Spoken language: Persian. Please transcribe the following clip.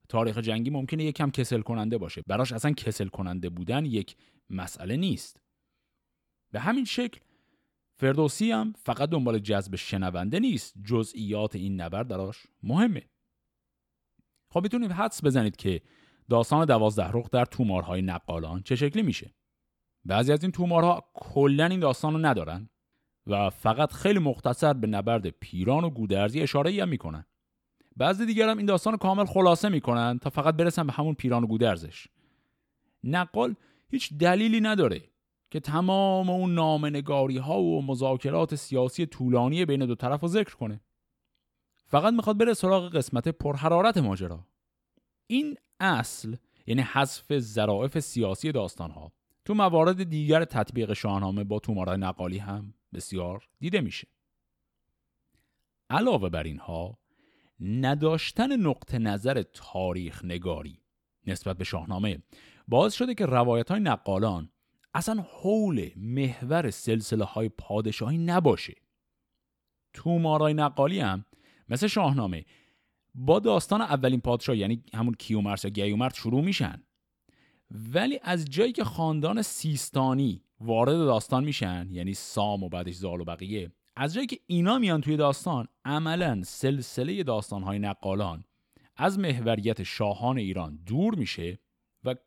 تاریخ جنگی ممکنه یک کم کسل کننده باشه براش اصلا کسل کننده بودن یک مسئله نیست به همین شکل فردوسی هم فقط دنبال جذب شنونده نیست جزئیات این نبرد دراش مهمه خب میتونید حدس بزنید که داستان دوازده رخ در تومارهای نقالان چه شکلی میشه بعضی از این تومارها کلا این داستان رو ندارن و فقط خیلی مختصر به نبرد پیران و گودرزی اشاره ای هم میکنن بعض دیگر هم این داستان رو کامل خلاصه میکنن تا فقط برسن به همون پیران و گودرزش نقل هیچ دلیلی نداره که تمام اون نامنگاری ها و مذاکرات سیاسی طولانی بین دو طرف رو ذکر کنه فقط میخواد بره سراغ قسمت پرحرارت ماجرا این اصل یعنی حذف ظرافت سیاسی داستان ها تو موارد دیگر تطبیق شاهنامه با تومار نقالی هم بسیار دیده میشه علاوه بر اینها نداشتن نقطه نظر تاریخ نگاری نسبت به شاهنامه باز شده که روایت های نقالان اصلا حول محور سلسله های پادشاهی نباشه تو مارای نقالی هم مثل شاهنامه با داستان اولین پادشاه یعنی همون کیومرس یا گیومرد شروع میشن ولی از جایی که خاندان سیستانی وارد داستان میشن یعنی سام و بعدش زال و بقیه از جایی که اینا میان توی داستان عملا سلسله داستان نقالان از محوریت شاهان ایران دور میشه و